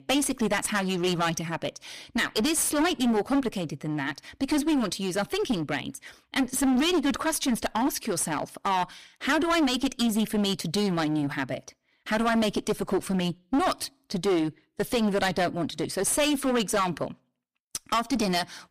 Basically, that's how you rewrite a habit. Now, it is slightly more complicated than that because we want to use our thinking brains. And some really good questions to ask yourself are how do I make it easy for me to do my new habit? How do I make it difficult for me not to do the thing that I don't want to do? So, say, for example, after dinner,